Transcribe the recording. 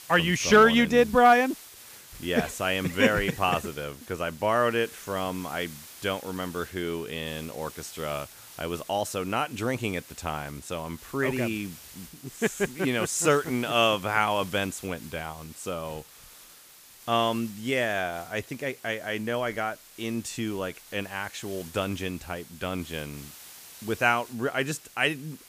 are you sure you and, did brian yes i am very positive because i borrowed it from i don't remember who in orchestra i was also not drinking at the time so i'm pretty okay. you know certain of how events went down so um yeah i think i i, I know i got into like an actual dungeon type dungeon without I just